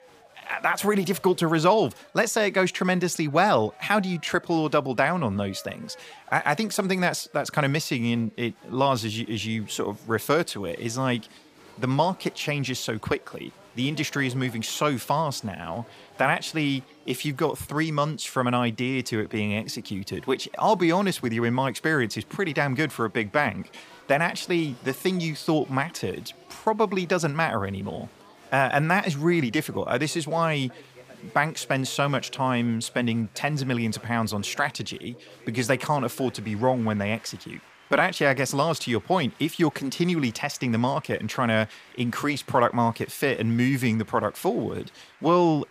That's really difficult to resolve. Let's say it goes tremendously well. How do you triple or double down on those things? I think something that's that's kind of missing in it, Lars, as you, as you sort of refer to it, is like the market changes so quickly. The industry is moving so fast now that actually, if you've got three months from an idea to it being executed, which I'll be honest with you, in my experience, is pretty damn good for a big bank, then actually the thing you thought mattered probably doesn't matter anymore. Uh, and that is really difficult. Uh, this is why banks spend so much time spending tens of millions of pounds on strategy because they can't afford to be wrong when they execute. But actually, I guess Lars, to your point, if you're continually testing the market and trying to increase product market fit and moving the product forward, well,